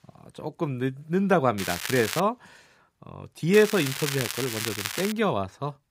조금 늦는다고 합니다. 그래서 어, 뒤에서 인터뷰할 거를 먼저 좀 땡겨 와서